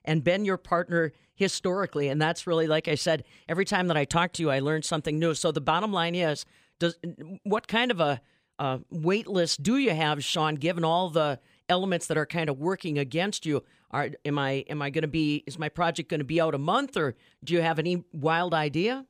and been your partner historically. And that's really, like I said, every time that I talk to you, I learn something new. So the bottom line is does what kind of a, a wait list do you have, Sean, given all the Elements that are kind of working against you are. Am I am I going to be? Is my project going to be out a month or do you have any wild idea?